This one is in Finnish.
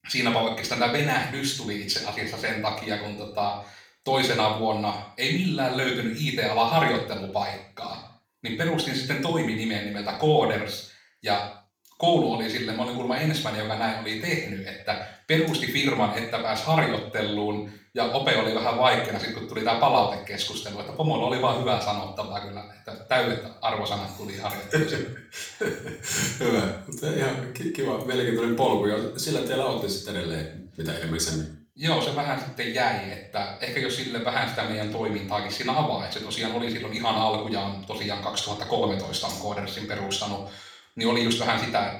siinäpä oikeastaan tämä venähdys tuli itse asiassa sen takia, kun tota toisena vuonna ei millään löytynyt it ala harjoittelupaikkaa, niin perustin sitten toiminimen nimeltä Coders ja koulu oli sille, mä olin ensimmäinen, joka näin oli tehnyt, että perusti firman, että pääsi harjoitteluun ja ope oli vähän vaikeana sitten, kun tuli tämä palautekeskustelu, että pomoilla oli vaan hyvää sanottavaa kyllä, että täydet arvosanat tuli harjoittelusta. Hyvä, mutta ihan kiva, mielenkiintoinen polku ja sillä tiellä olette edelleen, mitä ilmeisemmin. Joo, se vähän sitten jäi, että ehkä jos sille vähän sitä meidän toimintaakin siinä avaa, että se tosiaan oli silloin ihan alkujaan, tosiaan 2013 on Koodersin perustanut, niin oli just vähän sitä,